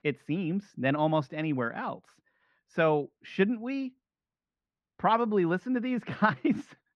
it seems, than almost anywhere else. So shouldn't we probably listen to these guys?